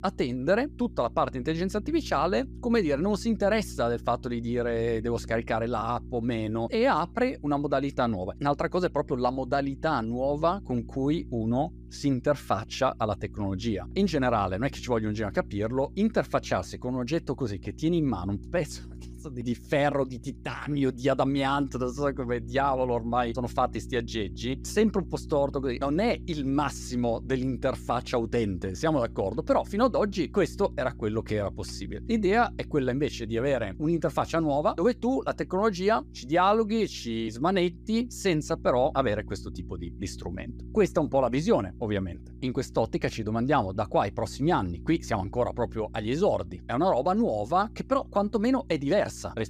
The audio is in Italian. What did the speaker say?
attendere tutta la parte intelligenza artificiale, come dire, non si interessa del fatto di dire devo scaricare l'app o meno e apre una modalità nuova. Un'altra cosa è proprio la modalità nuova con cui uno si interfaccia alla tecnologia. In generale non è che ci voglia un genio a capirlo, interfacciarsi con un oggetto così che tiene in mano un pezzo di ferro, di titanio, di adamianto, non so come diavolo ormai sono fatti sti aggeggi, sempre un po' storto così, non è il massimo dell'interfaccia utente, siamo d'accordo, però fino ad oggi questo era quello che era possibile, l'idea è quella invece di avere un'interfaccia nuova dove tu, la tecnologia, ci dialoghi, ci smanetti senza però avere questo tipo di strumento, questa è un po' la visione ovviamente, in quest'ottica ci domandiamo da qua ai prossimi anni, qui siamo ancora proprio agli esordi, è una roba nuova che però quantomeno è diversa,